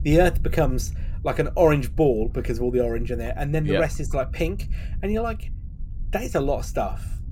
the earth becomes like an orange ball because of all the orange in there and then the yep. rest is like pink and you're like that's a lot of stuff